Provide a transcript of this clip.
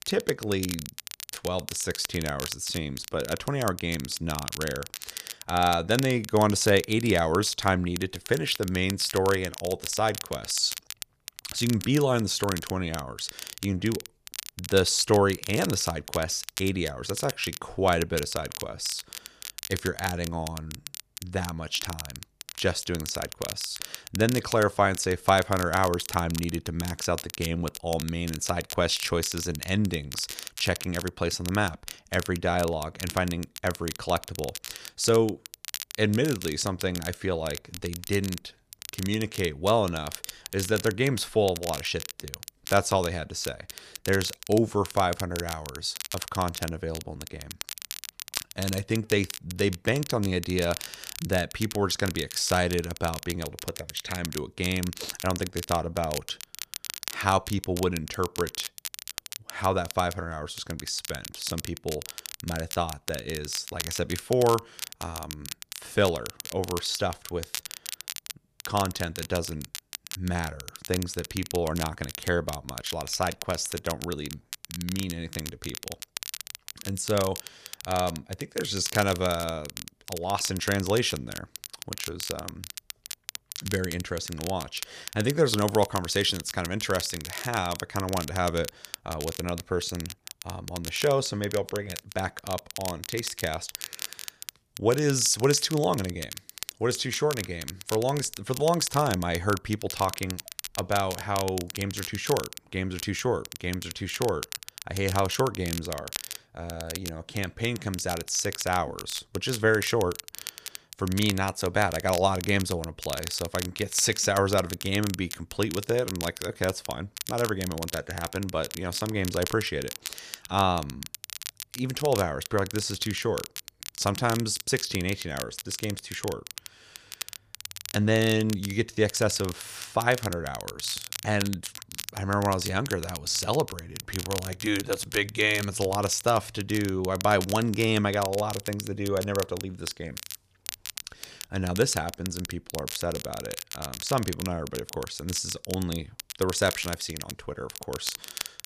typically 12 to 16 hours it seems but a 20 hour game is not rare uh, then they go on to say 80 hours time needed to finish the main story and all the side quests so you can beeline the story in 20 hours you can do the story and the side quests 80 hours that's actually quite a bit of side quests if you're adding on that much time just doing the side quests. Then they clarify and say 500 hours time needed to max out the game with all main and side quest choices and endings, checking every place on the map, every dialogue, and finding every collectible. So, admittedly, something I feel like they didn't communicate well enough is that their game's full of a lot of shit to do. That's all they had to say. There's over 500 hours of content available in the game. And I think they they banked on the idea that people were just going to be excited about being able to put that much time into a game. I don't think they thought about how people would interpret how that five hundred hours was going to be spent. Some people might have thought that is like I said before, um, filler, overstuffed with content that doesn't matter, things that people are not going to care about much. A lot of side quests that don't really mean anything to people. And so um, I think there's just kind of a, a loss in translation there, which is um, very interesting to watch. And I think there's an overall conversation that's kind of interesting to have. I kind of wanted to have it uh, with another person um, on the show, so maybe I'll bring it back up on Tastecast. What is, what is too long in a game? What is too short in a game? For long, for the longest time, I heard people talking about how games are too short. Games are too short. Games are too short i hate how short games are uh, you know campaign comes out at six hours which is very short for me not so bad i got a lot of games i want to play so if i can get six hours out of a game and be complete with it i'm like okay that's fine not every game i want that to happen but you know some games i appreciate it um, even 12 hours people like this is too short sometimes 16 18 hours this game's too short and then you get to the excess of five hundred hours, and I remember when I was younger, that was celebrated. People were like, "Dude, that's a big game. It's a lot of stuff to do. I buy one game, I got a lot of things to do. I never have to leave this game." And now this happens, and people are upset about it. Um, some people, not everybody, of course. And this is only the reception I've seen on Twitter. Of course,